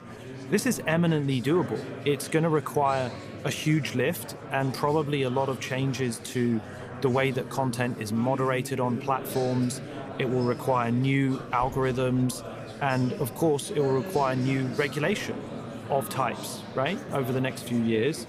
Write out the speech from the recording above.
This is eminently doable. It's going to require a huge lift and probably a lot of changes to the way that content is moderated on platforms. It will require new algorithms and, of course, it will require new regulation of types, right, over the next few years